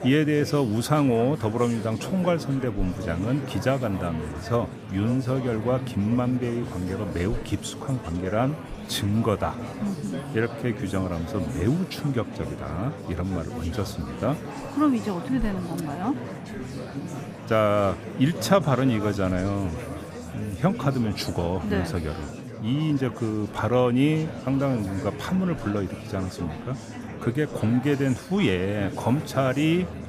이에 대해서 우상호 더불어민주당 총괄선대본부장은 기자간담회에서 윤석열과 김만배의 관계가 매우 깊숙한 관계란 증거다. 음흠. 이렇게 규정을 하면서 매우 충격적이다. 이런 말을 얹었습니다. 그럼 이제 어떻게 되는 건가요? 자, 일차 발언 이 이거잖아요. 음, 형카드면 죽어 윤석열은 네. 이 이제 그 발언이 상당한 니까 그러니까 파문을 불러 일으키지 않았습니까? 그게 공개된 후에 검찰이